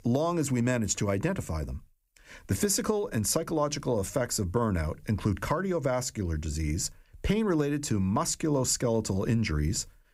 long as we manage to identify them. The physical and psychological effects of burnout include cardiovascular disease, pain related to musculoskeletal injuries,